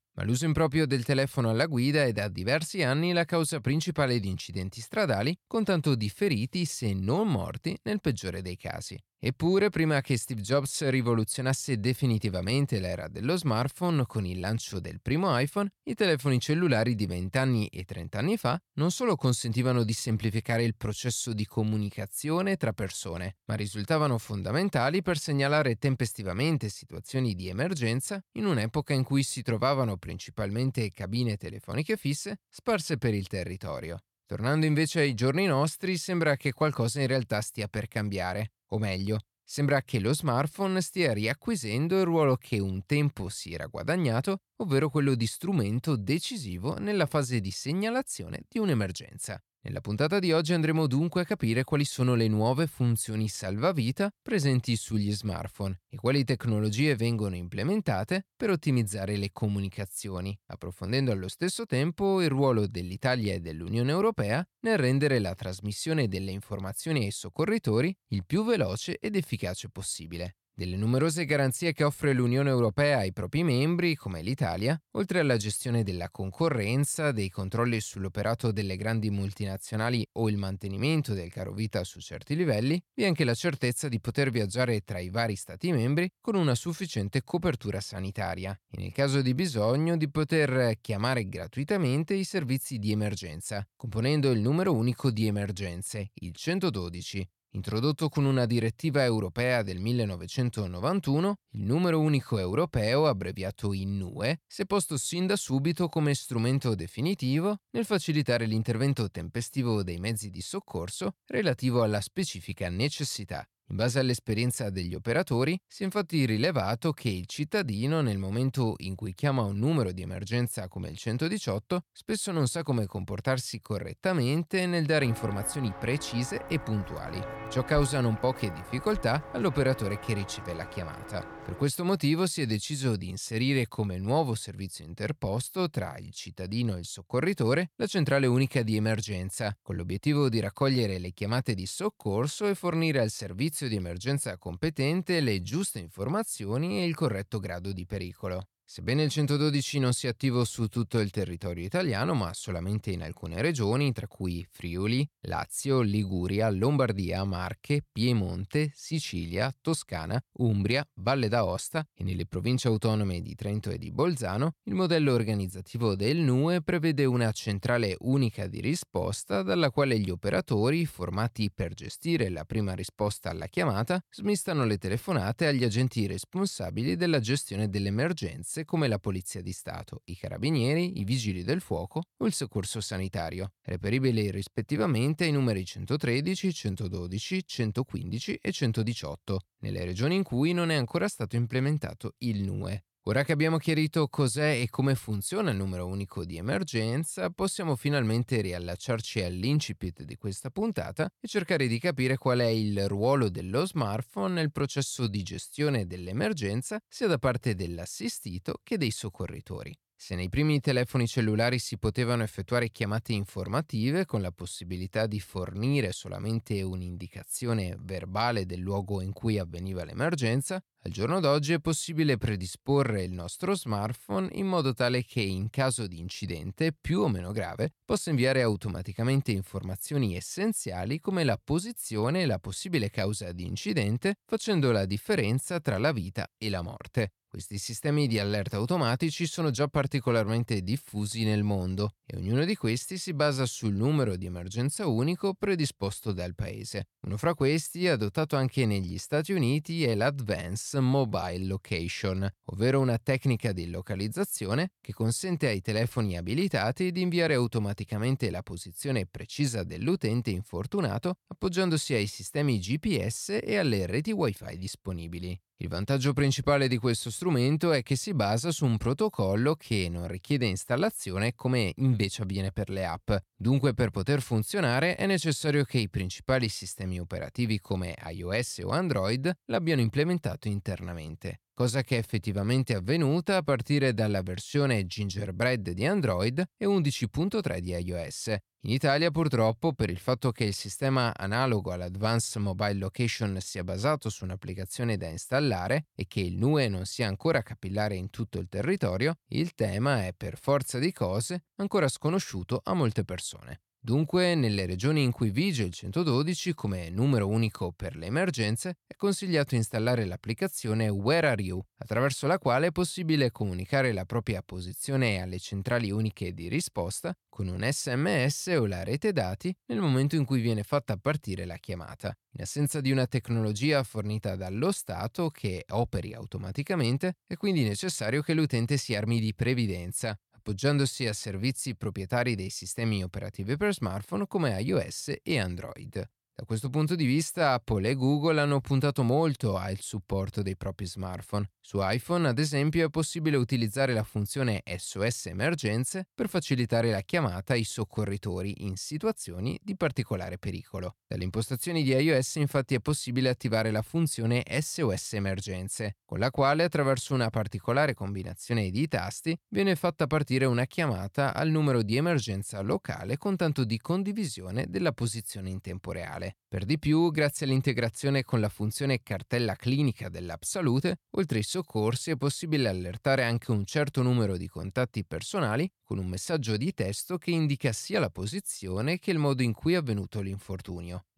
Ma l'uso improprio del telefono alla guida è da diversi anni la causa principale di incidenti stradali, con tanto di feriti se non morti, nel peggiore dei casi. Eppure prima che Steve Jobs rivoluzionasse definitivamente l'era dello smartphone con il lancio del primo iPhone, i telefoni cellulari di vent'anni e 30 anni fa non solo consentivano di semplificare il processo di comunicazione tra persone, ma risultavano fondamentali per segnalare tempestivamente situazioni di emergenza in un'epoca in cui si trovavano principalmente cabine telefoniche fisse, sparse per il territorio. Tornando invece ai giorni nostri, sembra che qualcosa in realtà stia per cambiare. O meglio, sembra che lo smartphone stia riacquisendo il ruolo che un tempo si era guadagnato, ovvero quello di strumento decisivo nella fase di segnalazione di un'emergenza. Nella puntata di oggi andremo dunque a capire quali sono le nuove funzioni salvavita presenti sugli smartphone e quali tecnologie vengono implementate per ottimizzare le comunicazioni, approfondendo allo stesso tempo il ruolo dell'Italia e dell'Unione Europea nel rendere la trasmissione delle informazioni ai soccorritori il più veloce ed efficace possibile delle numerose garanzie che offre l'Unione Europea ai propri membri, come l'Italia, oltre alla gestione della concorrenza, dei controlli sull'operato delle grandi multinazionali o il mantenimento del carovita su certi livelli, vi è anche la certezza di poter viaggiare tra i vari stati membri con una sufficiente copertura sanitaria, in caso di bisogno di poter chiamare gratuitamente i servizi di emergenza, componendo il numero unico di emergenze, il 112. Introdotto con una direttiva europea del 1991, il numero unico europeo, abbreviato INNUE, si è posto sin da subito come strumento definitivo nel facilitare l'intervento tempestivo dei mezzi di soccorso relativo alla specifica necessità. In base all'esperienza degli operatori, si è infatti rilevato che il cittadino nel momento in cui chiama un numero di emergenza come il 118 spesso non sa come comportarsi correttamente nel dare informazioni precise e puntuali ciò causa non poche difficoltà all'operatore che riceve la chiamata. Per questo motivo si è deciso di inserire come nuovo servizio interposto tra il cittadino e il soccorritore la centrale unica di emergenza, con l'obiettivo di raccogliere le chiamate di soccorso e fornire al servizio di emergenza competente le giuste informazioni e il corretto grado di pericolo. Sebbene il 112 non sia attivo su tutto il territorio italiano, ma solamente in alcune regioni, tra cui Friuli, Lazio, Liguria, Lombardia, Marche, Piemonte, Sicilia, Toscana, Umbria, Valle d'Aosta e nelle province autonome di Trento e di Bolzano, il modello organizzativo del NUE prevede una centrale unica di risposta dalla quale gli operatori, formati per gestire la prima risposta alla chiamata, smistano le telefonate agli agenti responsabili della gestione dell'emergenza come la Polizia di Stato, i Carabinieri, i Vigili del Fuoco o il soccorso sanitario, reperibili rispettivamente ai numeri 113, 112, 115 e 118, nelle regioni in cui non è ancora stato implementato il NUE. Ora che abbiamo chiarito cos'è e come funziona il numero unico di emergenza, possiamo finalmente riallacciarci all'incipit di questa puntata e cercare di capire qual è il ruolo dello smartphone nel processo di gestione dell'emergenza sia da parte dell'assistito che dei soccorritori. Se nei primi telefoni cellulari si potevano effettuare chiamate informative con la possibilità di fornire solamente un'indicazione verbale del luogo in cui avveniva l'emergenza, al giorno d'oggi è possibile predisporre il nostro smartphone in modo tale che in caso di incidente, più o meno grave, possa inviare automaticamente informazioni essenziali come la posizione e la possibile causa di incidente facendo la differenza tra la vita e la morte. Questi sistemi di allerta automatici sono già particolarmente diffusi nel mondo e ognuno di questi si basa sul numero di emergenza unico predisposto dal paese. Uno fra questi, adottato anche negli Stati Uniti, è l'Advanced Mobile Location, ovvero una tecnica di localizzazione che consente ai telefoni abilitati di inviare automaticamente la posizione precisa dell'utente infortunato appoggiandosi ai sistemi GPS e alle reti Wi-Fi disponibili. Il vantaggio principale di questo strumento è che si basa su un protocollo che non richiede installazione come invece avviene per le app. Dunque per poter funzionare è necessario che i principali sistemi operativi come iOS o Android l'abbiano implementato internamente. Cosa che è effettivamente avvenuta a partire dalla versione gingerbread di Android e 11.3 di iOS. In Italia purtroppo per il fatto che il sistema analogo all'Advanced Mobile Location sia basato su un'applicazione da installare e che il NUE non sia ancora capillare in tutto il territorio, il tema è per forza di cose ancora sconosciuto a molte persone. Dunque, nelle regioni in cui vige il 112 come numero unico per le emergenze, è consigliato installare l'applicazione Where Are You, attraverso la quale è possibile comunicare la propria posizione alle centrali uniche di risposta con un SMS o la rete dati nel momento in cui viene fatta partire la chiamata. In assenza di una tecnologia fornita dallo Stato che operi automaticamente, è quindi necessario che l'utente si armi di previdenza. Appoggiandosi a servizi proprietari dei sistemi operativi per smartphone come iOS e Android. Da questo punto di vista Apple e Google hanno puntato molto al supporto dei propri smartphone. Su iPhone, ad esempio, è possibile utilizzare la funzione SOS emergenze per facilitare la chiamata ai soccorritori in situazioni di particolare pericolo. Dalle impostazioni di iOS, infatti, è possibile attivare la funzione SOS Emergenze, con la quale, attraverso una particolare combinazione di tasti, viene fatta partire una chiamata al numero di emergenza locale con tanto di condivisione della posizione in tempo reale. Per di più, grazie all'integrazione con la funzione cartella clinica dell'app salute, oltre È possibile allertare anche un certo numero di contatti personali con un messaggio di testo che indica sia la posizione che il modo in cui è avvenuto l'infortunio.